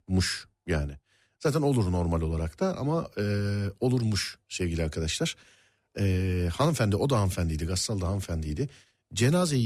yani Zaten olur normal olarak da ama e, Olurmuş sevgili arkadaşlar e, Hanımefendi o da hanımefendiydi Gassal da hanımefendiydi Cenazeyi